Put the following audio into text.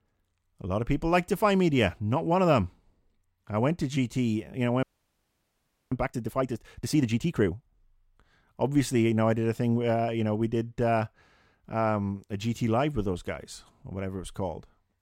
A lot of people like defy media. Not one of them. I went to GT. You know, went back to defy to to see the GT crew. Obviously, you know, I did a thing. Uh, you know, we did. Uh, um A GT live with those guys or whatever it was called,